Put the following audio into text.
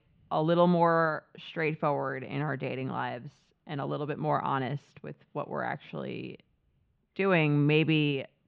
a little more straightforward in our dating lives and a little bit more honest with what we're actually doing, maybe